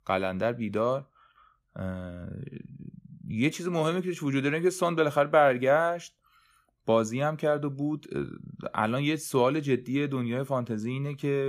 قلندر بیدار یه چیز مهمی که وجود داره این که سون بالاخره برگشت بازی هم کرد و بود الان یه سوال جدی دنیای فانتزی اینه